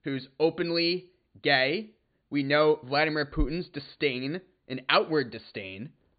who's openly gay. We know Vladimir Putin's disdain, an outward disdain,